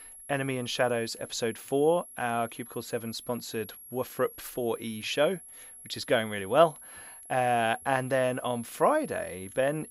Enemy in Shadows episode 4, our Cubicle 7 sponsored Woofrup 4E show, which is going really well. Uh, and then on Friday, Ben